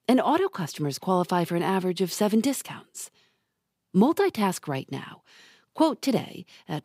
and auto customers qualify for an average of seven discounts. Multitask right now. Quote today at